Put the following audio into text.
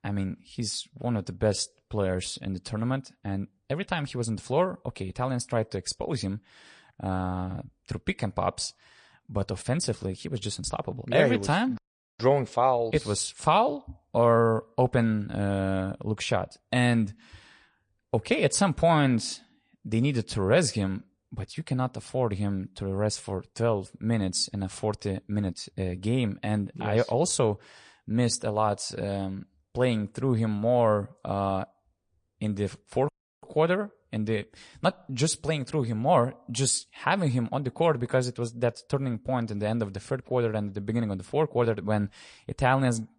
I mean, he's one of the best players in the tournament, and every time he was on the floor, okay, Italians tried to expose him uh, through pick and pops, but offensively, he was just unstoppable. Yeah, every was time, drawing fouls, it was foul or open uh, look shot. And okay, at some point, they needed to rest him. But you cannot afford him to rest for twelve minutes in a forty-minute uh, game, and yes. I also missed a lot um, playing through him more uh, in the fourth quarter. And the not just playing through him more, just having him on the court because it was that turning point in the end of the third quarter and the beginning of the fourth quarter when Italians,